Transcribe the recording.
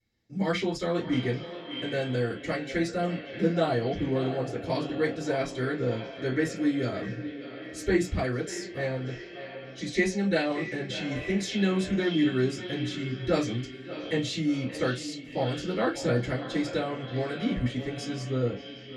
Marshal of Starlight Beacon, and then they're trying to trace down the Nile, who are the ones that caused the great disaster. The they're basically um, space pirates, and she's chasing them down, and she thinks she knows who their leader is, and she doesn't, and she starts falling to the dark side, trying to chase down Lorna D, who she thinks is the